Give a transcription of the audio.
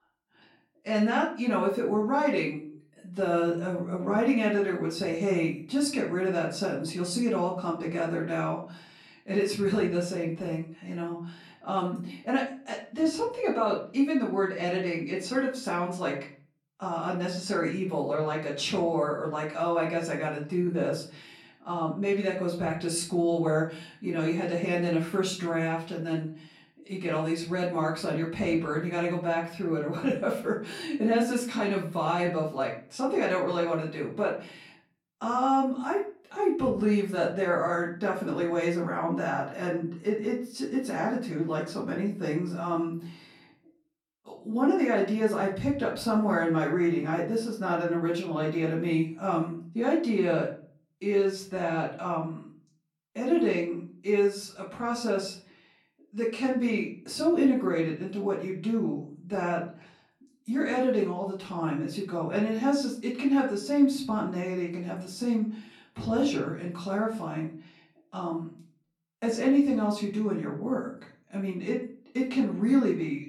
and that you know if it were writing the, a, a writing editor would say hey just get rid of that sentence you'll see it all come together now and it's really the same thing you know um, and I, I, there's something about even the word editing it sort of sounds like a uh, necessary evil or like a chore or like oh i guess i got to do this um, maybe that goes back to school where you know you had to hand in a first draft and then you get all these red marks on your paper and you got to go back through it or whatever it has this kind of vibe of like something i don't really want to do but um, i I believe that there are definitely ways around that, and it, it's it's attitude, like so many things. Um, one of the ideas I picked up somewhere in my reading, I, this is not an original idea to me. Um, the idea is that um, editing is a process that can be so integrated into what you do that you're editing all the time as you go and it has this it can have the same spontaneity it can have the same pleasure in clarifying um as anything else you do in your work i mean it it can really be